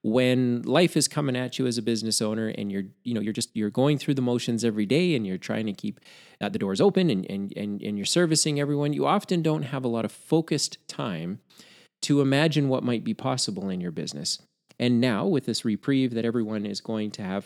when life is coming at you as a business owner and you're you know you're just you're going through the motions every day and you're trying to keep uh, the doors open and, and and and you're servicing everyone you often don't have a lot of focused time to imagine what might be possible in your business and now with this reprieve that everyone is going to